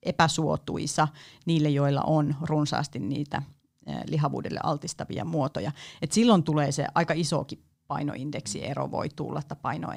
epäsuotuisa niille, joilla on runsaasti niitä lihavuudelle altistavia muotoja. Et silloin tulee se aika isoki ero voi tulla, että